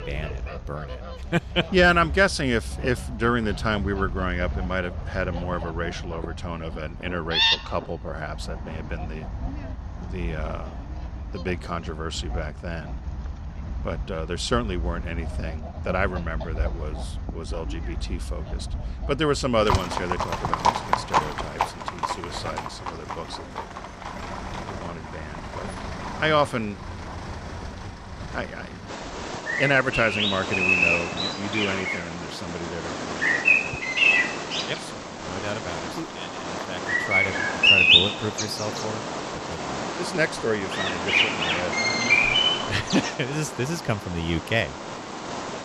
ban it or burn it. yeah. And I'm guessing if, if during the time we were growing up, it might have had a more of a racial overtone of an interracial couple, perhaps that may have been the, the, uh, the big controversy back then. But uh, there certainly weren't anything that I remember that was, was LGBT focused. But there were some other ones here. They talked about Mexican stereotypes and teen suicide and some other books that they've they wanted banned. But I often, I, I in advertising and marketing, we know you you do anything and there's somebody there to complain about it. Yep. So no doubt about it. So th- and and in fact, you try to you try to bulletproof yourself for it, but good luck. This next story you found it just shook my head. this is this has come from the UK,